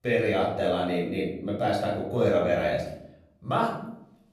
niin, niin me päästään kuin koira veräjästä. Mä